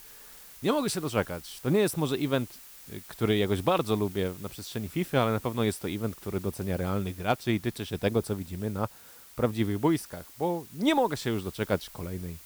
nie mogę się doczekać. To nie jest może event, który jakoś bardzo lubię na przestrzeni FIFA, ale na pewno jest to event, który docenia realnych graczy i tyczy się tego, co widzimy na prawdziwych boiskach, bo nie mogę się już doczekać kolejnej